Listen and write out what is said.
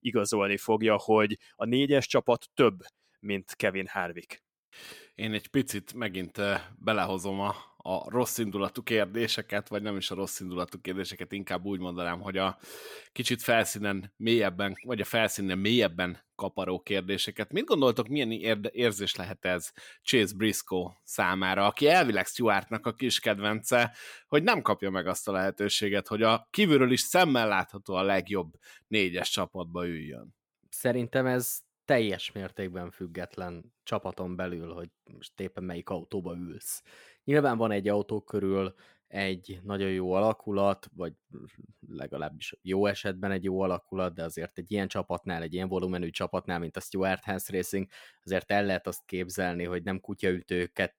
igazolni fogja, hogy a négyes csapat több, mint Kevin Hárvik. Én egy picit megint belehozom a, a rossz indulatú kérdéseket, vagy nem is a rossz indulatú kérdéseket, inkább úgy mondanám, hogy a kicsit felszínen mélyebben, vagy a felszínen mélyebben kaparó kérdéseket. Mit gondoltok, milyen érde- érzés lehet ez Chase Briscoe számára, aki elvileg Stuartnak a kis kedvence, hogy nem kapja meg azt a lehetőséget, hogy a kívülről is szemmel látható a legjobb négyes csapatba üljön? Szerintem ez teljes mértékben független csapaton belül, hogy most éppen melyik autóba ülsz. Nyilván van egy autó körül egy nagyon jó alakulat, vagy legalábbis jó esetben egy jó alakulat, de azért egy ilyen csapatnál, egy ilyen volumenű csapatnál, mint a Stuart Hans Racing, azért el lehet azt képzelni, hogy nem